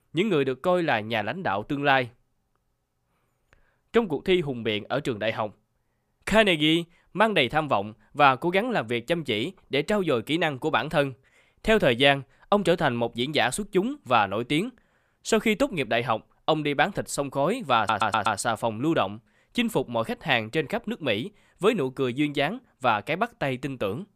những người được coi là nhà lãnh đạo tương lai. Trong cuộc thi hùng biện ở trường đại học, Carnegie mang đầy tham vọng và cố gắng làm việc chăm chỉ để trao dồi kỹ năng của bản thân theo thời gian ông trở thành một diễn giả xuất chúng và nổi tiếng sau khi tốt nghiệp đại học ông đi bán thịt sông khói và xà phòng lưu động chinh phục mọi khách hàng trên khắp nước mỹ với nụ cười duyên dáng và cái bắt tay tin tưởng